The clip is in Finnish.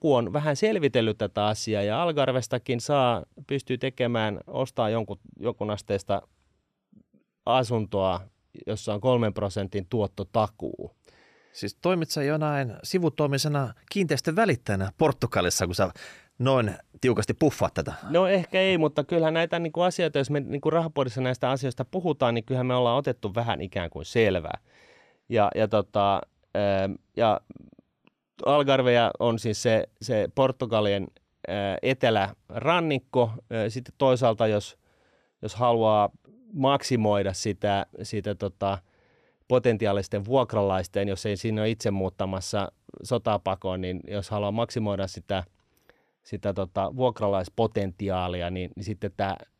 on vähän selvitellyt tätä asiaa ja Algarvestakin saa, pystyy tekemään, ostaa jonkun, jonkun asteista asuntoa jossa on kolmen prosentin tuotto takuu. Siis toimitsa jonain sivutoimisena kiinteistön välittäjänä Portugalissa, kun noin tiukasti puffaat tätä? No ehkä ei, mutta kyllähän näitä niin kuin asioita, jos me niin rahapuolissa näistä asioista puhutaan, niin kyllähän me ollaan otettu vähän ikään kuin selvää. Ja, ja, tota, ja Algarveja on siis se, se Portugalin etelärannikko. Sitten toisaalta, jos, jos haluaa maksimoida sitä, sitä tota, potentiaalisten vuokralaisten, jos ei siinä ole itse muuttamassa sotapakoon, niin jos haluaa maksimoida sitä, sitä tota, vuokralaispotentiaalia, niin, niin, sitten tämä,